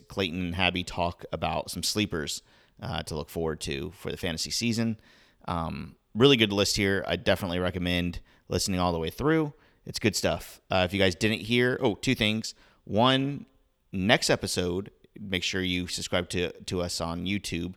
Clayton and Habby talk about some sleepers, uh, to look forward to for the fantasy season. Um, Really good list here. I definitely recommend listening all the way through. It's good stuff. Uh, if you guys didn't hear, oh, two things. One, next episode, make sure you subscribe to, to us on YouTube